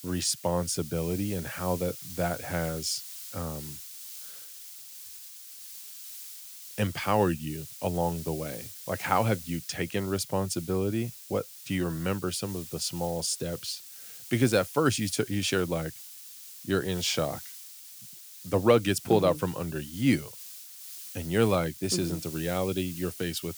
responsibility and how that that has um empowered you along the way like how have you taken responsibility what do you remember some of the small steps because at first you t- you shared like you're in shock the rug gets pulled mm-hmm. out from under you and you're like this mm-hmm. isn't the reality you're faced